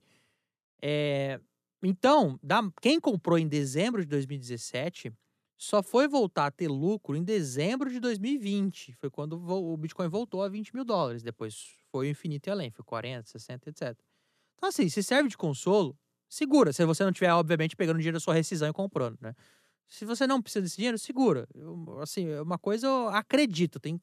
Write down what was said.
É, então, da, quem comprou em dezembro de 2017. Só foi voltar a ter lucro em dezembro de 2020, foi quando o Bitcoin voltou a 20 mil dólares, depois foi o infinito e além, foi 40, 60, etc. Então assim, se serve de consolo, segura, se você não tiver obviamente pegando dinheiro da sua rescisão e comprando, né? Se você não precisa desse dinheiro, segura. Eu, assim, é uma coisa, eu acredito, tem,